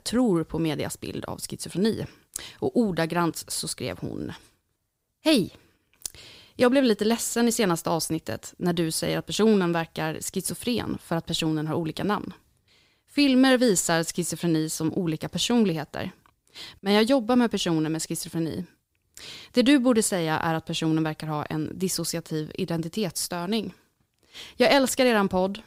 tror på medias bild av schizofreni. Och ordagrant så skrev hon. Hej! Jag blev lite ledsen i senaste avsnittet när du säger att personen verkar schizofren för att personen har olika namn. Filmer visar schizofreni som olika personligheter. Men jag jobbar med personer med schizofreni. Det du borde säga är att personen verkar ha en dissociativ identitetsstörning. Jag älskar er podd